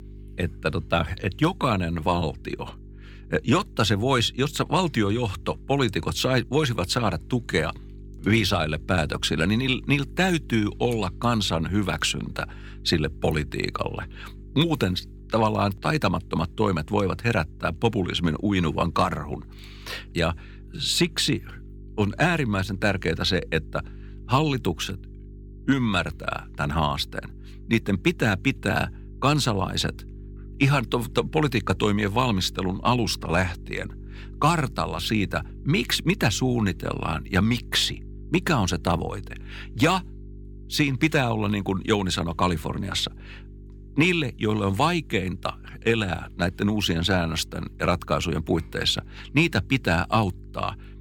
että, tota, että jokainen valtio, jotta se voisi, jotta valtiojohto, poliitikot voisivat saada tukea viisaille päätöksille, niin niillä täytyy olla kansan hyväksyntä sille politiikalle. Muuten tavallaan taitamattomat toimet voivat herättää populismin uinuvan karhun. Ja siksi on äärimmäisen tärkeää se, että hallitukset ymmärtää tämän haasteen. Niiden pitää pitää kansalaiset ihan to- to- politiikkatoimien valmistelun alusta lähtien kartalla siitä, miksi, mitä suunnitellaan ja miksi. Mikä on se tavoite? Ja siinä pitää olla, niin kuin Jouni sanoi Kaliforniassa, niille, joille on vaikeinta elää näiden uusien säännösten ja ratkaisujen puitteissa, niitä pitää auttaa